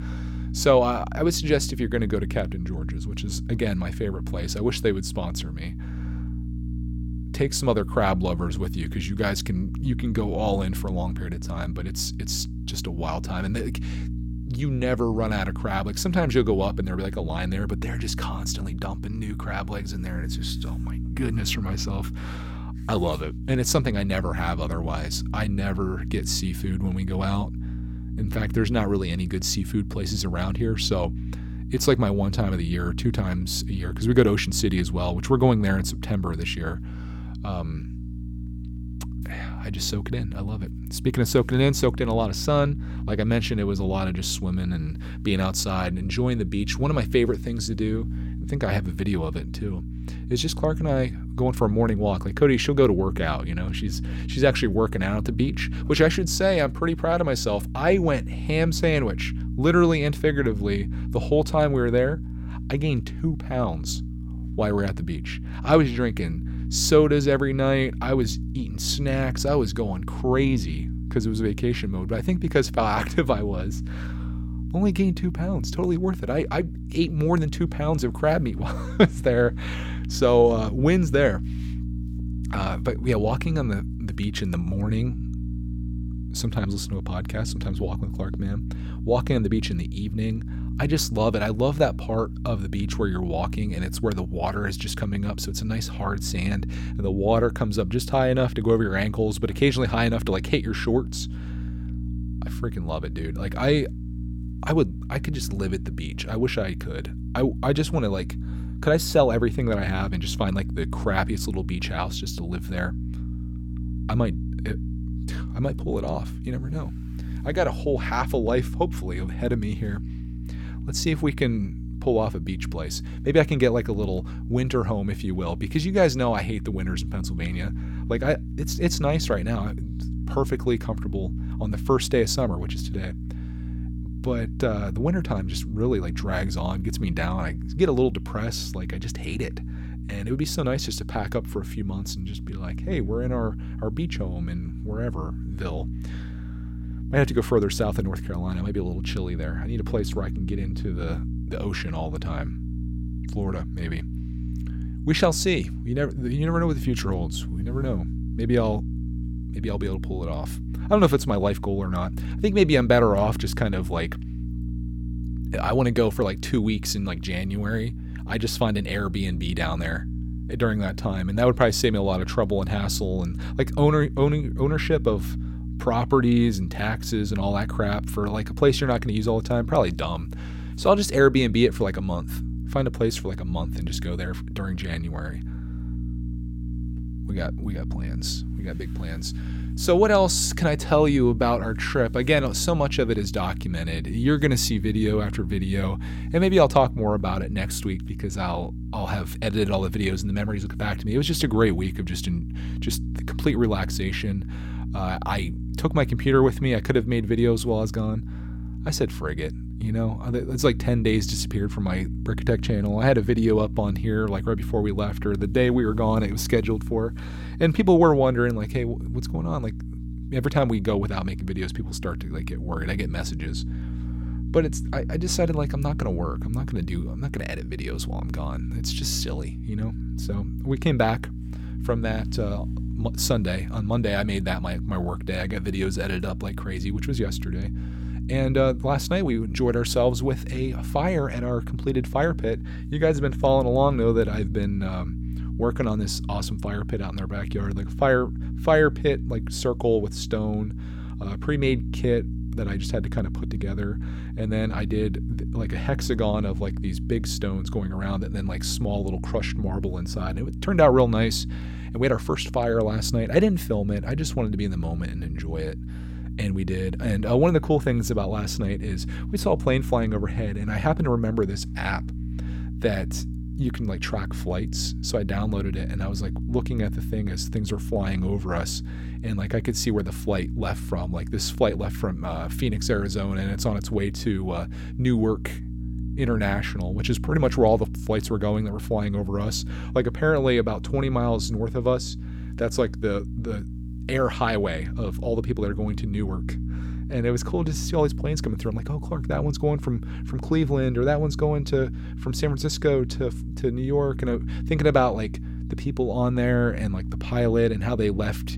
so uh, I would suggest if you're going to go to Captain George's which is again my favorite place I wish they would sponsor me. Take some other crab lovers with you because you guys can you can go all in for a long period of time. But it's it's just a wild time, and they, you never run out of crab. Like sometimes you'll go up and there'll be like a line there, but they're just constantly dumping new crab legs in there, and it's just oh my goodness for myself. I love it, and it's something I never have otherwise. I never get seafood when we go out. In fact, there's not really any good seafood places around here, so it's like my one time of the year, two times a year, because we go to Ocean City as well, which we're going there in September this year. Um, I just soak it in. I love it. Speaking of soaking it in, soaked in a lot of sun. Like I mentioned, it was a lot of just swimming and being outside and enjoying the beach. One of my favorite things to do. I think I have a video of it too. It's just Clark and I going for a morning walk. Like Cody, she'll go to work out. You know, she's she's actually working out at the beach, which I should say I'm pretty proud of myself. I went ham sandwich, literally and figuratively, the whole time we were there. I gained two pounds. While we are at the beach. I was drinking sodas every night. I was eating snacks. I was going crazy. Because it was vacation mode. But I think because of how active I was. Only gained two pounds. Totally worth it. I, I ate more than two pounds of crab meat while I was there. So uh, wins there. Uh, but yeah walking on the, the beach in the morning sometimes listen to a podcast sometimes walk with Clark man walking on the beach in the evening I just love it I love that part of the beach where you're walking and it's where the water is just coming up so it's a nice hard sand and the water comes up just high enough to go over your ankles but occasionally high enough to like hit your shorts I freaking love it dude like I I would I could just live at the beach I wish I could I, I just want to like could I sell everything that I have and just find like the crappiest little beach house just to live there I might I might pull it off. You never know. I got a whole half a life, hopefully ahead of me here. Let's see if we can pull off a beach place. Maybe I can get like a little winter home, if you will, because you guys know, I hate the winters in Pennsylvania. Like I it's, it's nice right now. It's perfectly comfortable on the first day of summer, which is today. But, uh, the winter time just really like drags on, gets me down. I get a little depressed. Like I just hate it and it would be so nice just to pack up for a few months and just be like hey we're in our, our beach home in wherever-ville. might have to go further south in north carolina it might be a little chilly there i need a place where i can get into the, the ocean all the time florida maybe we shall see we never you never know what the future holds we never know maybe i'll maybe i'll be able to pull it off i don't know if it's my life goal or not i think maybe i'm better off just kind of like i want to go for like 2 weeks in like january I just find an Airbnb down there during that time and that would probably save me a lot of trouble and hassle and like owner, owning ownership of properties and taxes and all that crap for like a place you're not going to use all the time probably dumb. So I'll just Airbnb it for like a month. Find a place for like a month and just go there during January. We got we got plans. We got big plans. So, what else can I tell you about our trip? Again, so much of it is documented. You're going to see video after video, and maybe I'll talk more about it next week because I'll I'll have edited all the videos and the memories will come back to me. It was just a great week of just, in, just complete relaxation. Uh, I took my computer with me. I could have made videos while I was gone. I said, Frigate. You know, it's like ten days disappeared from my Brickatech channel. I had a video up on here, like right before we left, or the day we were gone. It was scheduled for, and people were wondering, like, "Hey, what's going on?" Like, every time we go without making videos, people start to like get worried. I get messages, but it's I, I decided, like, I'm not gonna work. I'm not gonna do. I'm not gonna edit videos while I'm gone. It's just silly, you know. So we came back from that uh, Sunday on Monday. I made that my my work day. I got videos edited up like crazy, which was yesterday. And uh, last night we enjoyed ourselves with a fire at our completed fire pit. You guys have been following along, know that I've been um, working on this awesome fire pit out in their backyard, like a fire, fire pit, like circle with stone, a pre-made kit that I just had to kind of put together. And then I did th- like a hexagon of like these big stones going around it, and then like small little crushed marble inside. And it turned out real nice. And we had our first fire last night. I didn't film it. I just wanted to be in the moment and enjoy it and we did and uh, one of the cool things about last night is we saw a plane flying overhead and i happen to remember this app that you can like track flights so i downloaded it and i was like looking at the thing as things were flying over us and like i could see where the flight left from like this flight left from uh, phoenix arizona and it's on its way to uh, newark international which is pretty much where all the flights were going that were flying over us like apparently about 20 miles north of us that's like the the Air highway of all the people that are going to Newark, and it was cool to see all these planes coming through. I'm like, oh, Clark, that one's going from from Cleveland, or that one's going to from San Francisco to to New York, and I'm thinking about like the people on there and like the pilot and how they left,